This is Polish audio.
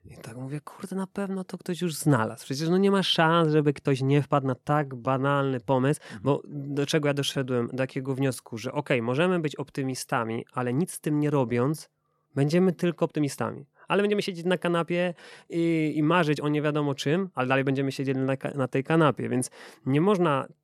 I tak mówię, kurde, na pewno to ktoś już znalazł. Przecież no nie ma szans, żeby ktoś nie wpadł na tak banalny pomysł, bo do czego ja doszedłem do takiego wniosku, że ok, możemy być optymistami, ale nic z tym nie robiąc, będziemy tylko optymistami. Ale będziemy siedzieć na kanapie i, i marzyć o nie wiadomo czym, ale dalej będziemy siedzieć na, na tej kanapie, więc nie można